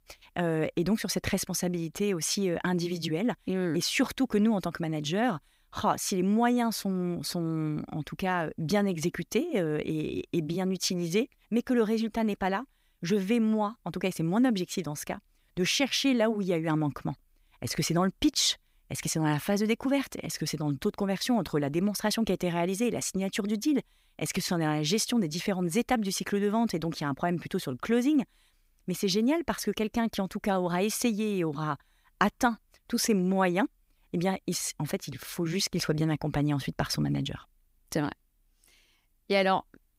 euh, et donc sur cette responsabilité aussi euh, individuelle. Mmh. Et surtout que nous, en tant que manager, oh, si les moyens sont, sont en tout cas bien exécutés euh, et, et bien utilisés, mais que le résultat n'est pas là, je vais moi, en tout cas et c'est mon objectif dans ce cas, de chercher là où il y a eu un manquement. Est-ce que c'est dans le pitch Est-ce que c'est dans la phase de découverte Est-ce que c'est dans le taux de conversion entre la démonstration qui a été réalisée et la signature du deal est-ce que c'est dans la gestion des différentes étapes du cycle de vente et donc il y a un problème plutôt sur le closing Mais c'est génial parce que quelqu'un qui, en tout cas, aura essayé et aura atteint tous ses moyens, eh bien, il, en fait, il faut juste qu'il soit bien accompagné ensuite par son manager. C'est vrai. Et alors,